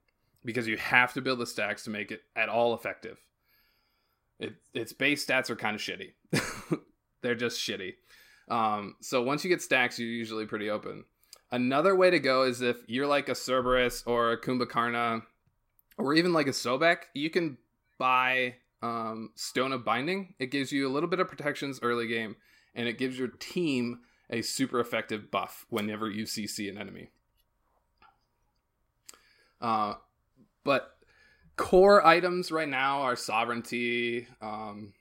because you have to build the stacks to make it at all effective. It, its base stats are kind of shitty. They're just shitty. Um, so once you get stacks, you're usually pretty open. Another way to go is if you're like a Cerberus or a Kumbakarna or even like a Sobek, you can buy. Um, stone of binding it gives you a little bit of protections early game and it gives your team a super effective buff whenever you cc an enemy uh, but core items right now are sovereignty um